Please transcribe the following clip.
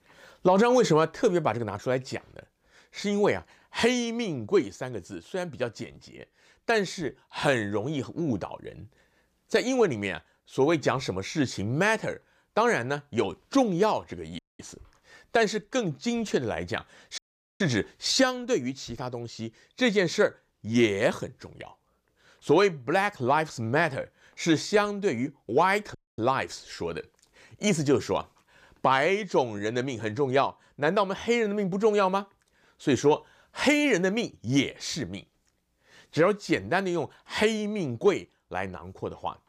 老张为什么特别把这个拿出来讲呢？是因为啊，“黑命贵”三个字虽然比较简洁，但是很容易误导人。在英文里面、啊，所谓讲什么事情 “matter”，当然呢有重要这个意思，但是更精确的来讲，是指相对于其他东西，这件事儿也很重要。所谓 Black Lives Matter 是相对于 White Lives 说的，意思就是说啊，白种人的命很重要，难道我们黑人的命不重要吗？所以说黑人的命也是命，只要简单的用黑命贵来囊括的话